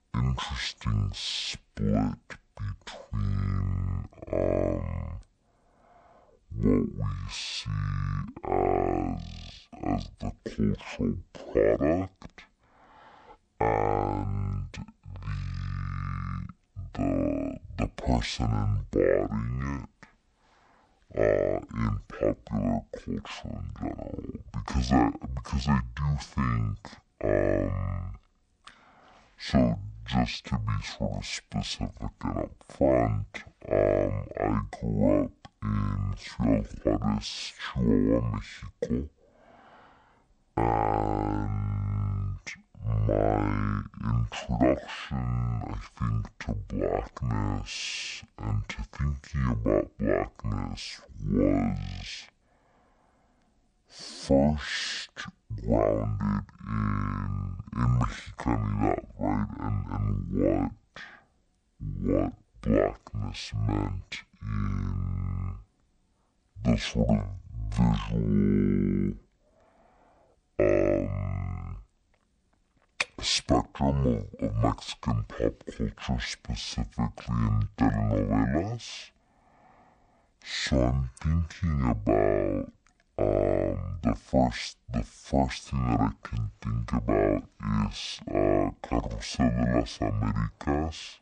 interesting split between um, what we see as as the cultural product and the the the person embodying it uh, in popular culture in general, because I because I do think um, so. Just to be sort of specific and upfront, um, I grew up in Ciudad Juarez, Chihuahua, Mexico, and my introduction, I think, to blackness and to thinking about blackness was first grounded in in mexicanidad right and and what what blackness meant in the sort of visual um spectrum of, of Mexican pop culture specifically in telenovelas So I'm thinking about um, the first the first thing that I can think about is uh, Carrusel de las Américas